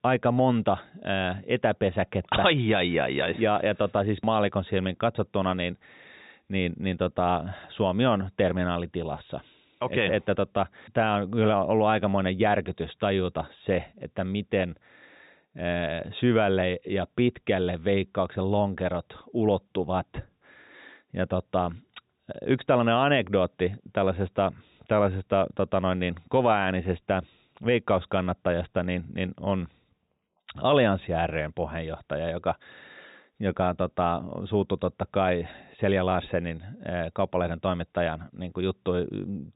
aika monta ää, etäpesäkettä. Ai ai ai. ai. Ja, ja tota, siis maalikon silmin katsottuna, niin, niin, niin tota, Suomi on terminaalitilassa. Okay. Et, tämä tota, on kyllä ollut aikamoinen järkytys tajuta se, että miten syvälle ja pitkälle veikkauksen lonkerot ulottuvat. Ja tota, yksi tällainen anekdootti tällaisesta, tällaisesta tota noin niin kova-äänisestä veikkauskannattajasta niin, niin on Allianssi puheenjohtaja, joka, joka on tota, suuttu totta kai Selja Larsenin kauppalehden toimittajan niin kuin juttu,